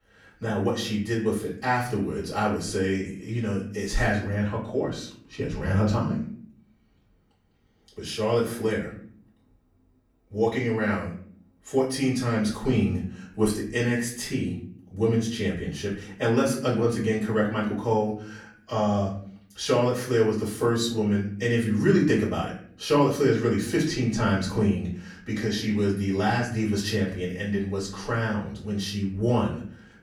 now what she did with it afterwards i would say you know it has ran her course she has ran her time but charlotte flair walking around 14 times queen with the nxt women's championship and let's uh, once again correct michael cole uh Charlotte Flair was the first woman. And if you really think about it, Charlotte Flair is really 15 times queen because she was the last Divas champion and then was crowned when she won